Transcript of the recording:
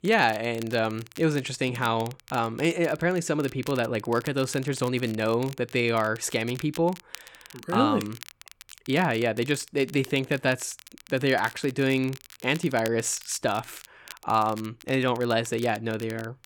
yeah and um it was interesting how um it, it, apparently some of the people that like work at those centers don't even know that they are scamming people really? um yeah yeah they just they, they think that that's that they're actually doing antivirus stuff um and they don't realize that yeah no they are